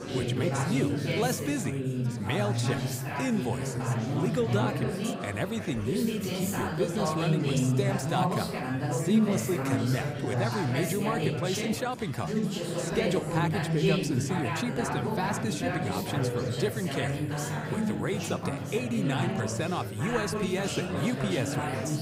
which makes you less busy. Mail checks, invoices, legal documents, and everything you need to keep your business running with Stamps.com seamlessly connect with every major marketplace and shopping cart. Schedule package pickups and see your cheapest and fastest shipping options from different carriers. With rates up to 89% off USPS and UPS rates.